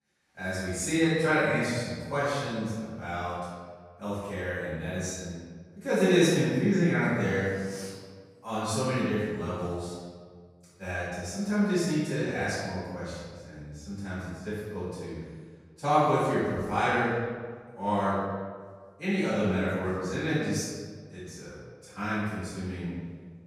as we see it. Try to answer some questions about healthcare and medicine because it is confusing out there on so many different levels that uh, sometimes you just need to ask more questions and sometimes it's difficult to talk with your provider or any other medical representative just it's a time-consuming